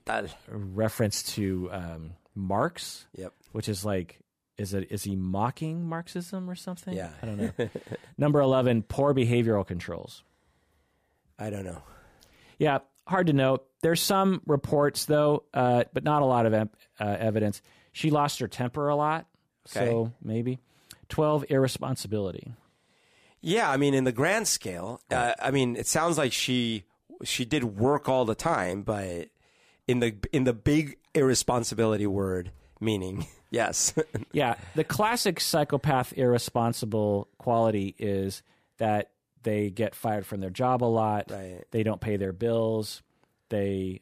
das a reference to um, marx yep. which is like is it is he mocking marxism or something yeah i don't know number 11 poor behavioral controls i don't know yeah hard to know there's some reports though uh, but not a lot of em- uh, evidence she lost her temper a lot okay. so maybe 12 irresponsibility yeah i mean in the grand scale right. uh, i mean it sounds like she she did work all the time but in the in the big irresponsibility word meaning yes yeah the classic psychopath irresponsible quality is that they get fired from their job a lot right. they don't pay their bills they